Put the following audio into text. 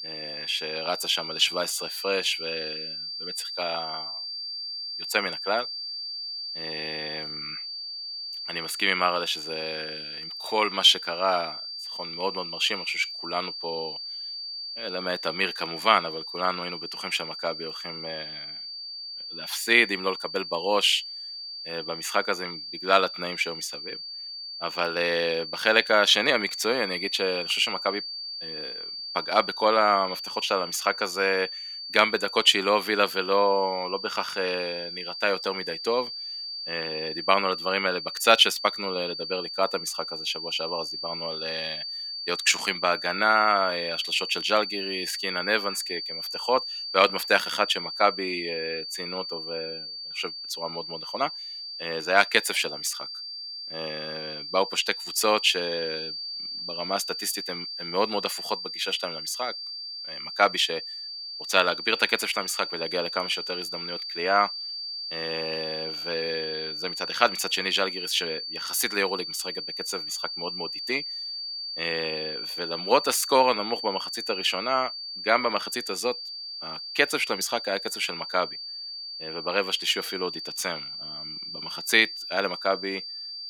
שרצה שם ל-17 הפרש ובאמת שיחקה יוצא מן הכלל. אני מסכים עם ארלה שזה, עם כל מה שקרה, זכרון מאוד מאוד מרשים, אני חושב שכולנו פה, למעט אמיר כמובן, אבל כולנו היינו בטוחים שהמכבי הולכים להפסיד, אם לא לקבל בראש במשחק הזה, בגלל התנאים שהיו מסביב. אבל בחלק השני, המקצועי, אני אגיד שאני חושב שמכבי... פגעה בכל המפתחות של המשחק הזה, גם בדקות שהיא לא הובילה ולא לא בהכרח נראתה יותר מדי טוב. דיברנו על הדברים האלה בקצת, שהספקנו לדבר לקראת המשחק הזה שבוע שעבר, אז דיברנו על להיות קשוחים בהגנה, השלשות של ג'לגירי, קינן אבנס כמפתחות, והיה עוד מפתח אחד שמכבי ציינו אותו, ואני חושב בצורה מאוד מאוד נכונה, זה היה הקצב של המשחק. באו פה שתי קבוצות שברמה הסטטיסטית הן, הן מאוד מאוד הפוכות בגישה שלהן למשחק. מכבי שרוצה להגביר את הקצב של המשחק ולהגיע לכמה שיותר הזדמנויות קליעה. וזה מצד אחד. מצד שני ז'אל גיריס שיחסית ליורו ליג משחקת בקצב משחק מאוד מאוד איטי. ולמרות הסקור הנמוך במחצית הראשונה, גם במחצית הזאת הקצב של המשחק היה קצב של מכבי. וברבע שלישי אפילו עוד התעצם. במחצית היה למכבי